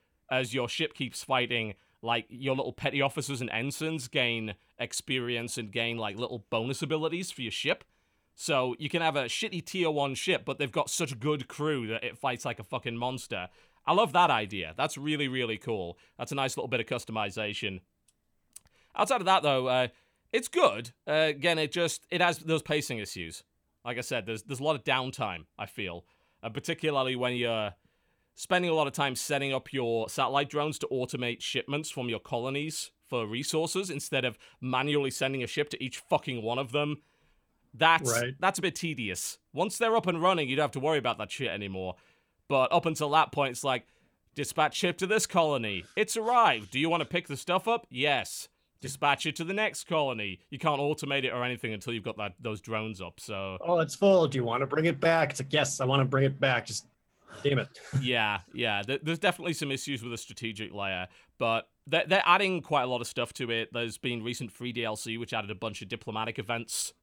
as your ship keeps fighting like your little petty officers and ensigns gain experience and gain like little bonus abilities for your ship so you can have a shitty tier one ship but they've got such a good crew that it fights like a fucking monster i love that idea that's really really cool that's a nice little bit of customization outside of that though uh it's good uh, again it just it has those pacing issues like i said there's there's a lot of downtime i feel uh, particularly when you're Spending a lot of time setting up your satellite drones to automate shipments from your colonies for resources instead of manually sending a ship to each fucking one of them. That's right. that's a bit tedious. Once they're up and running, you don't have to worry about that shit anymore. But up until that point, it's like dispatch ship to this colony. It's arrived. Do you want to pick the stuff up? Yes. Dispatch it to the next colony. You can't automate it or anything until you've got that those drones up. So Oh, it's full. Do you want to bring it back? It's like, yes, I want to bring it back. Just Damn it. Yeah, yeah. There's definitely some issues with the strategic layer, but they're adding quite a lot of stuff to it. There's been recent free DLC which added a bunch of diplomatic events